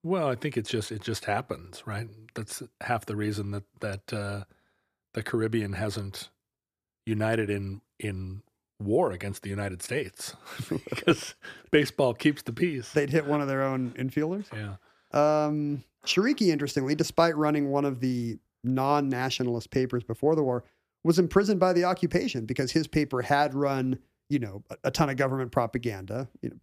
well I think it's just it just happens right that's half the reason that that uh, the Caribbean hasn't United in in war against the united states because baseball keeps the peace they'd hit one of their own infielders yeah um Chiriki, interestingly despite running one of the non-nationalist papers before the war was imprisoned by the occupation because his paper had run you know a, a ton of government propaganda you know,